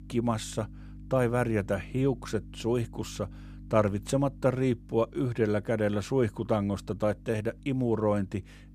tai värjätä hiukset suihkussa, Tarvitsematta riippua yhdellä kädellä suihkutangosta tai tehdä imurointi